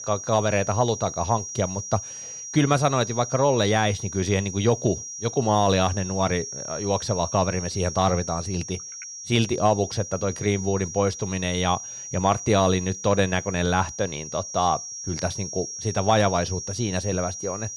kavereita halutaankaan hankkia, mutta kyllä mä sanoin, että vaikka rolle jäisi, niin kyllä siihen niin kuin joku, joku maaliahne nuori juokseva kaveri, me siihen tarvitaan silti, silti avuksi, että tuo Greenwoodin poistuminen ja, ja Martialin nyt todennäköinen lähtö, niin tota, kyllä tässä niin sitä vajavaisuutta siinä selvästi on,